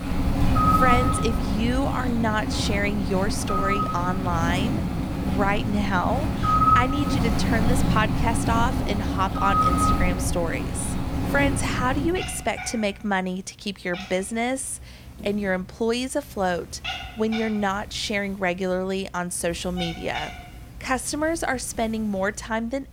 Friends, if you are not sharing your story online right now, I need you to turn this podcast off and hop on Instagram stories. Friends, how do you expect to make money to keep your business and your employees afloat when you're not sharing regularly on social media? Customers are spending more time than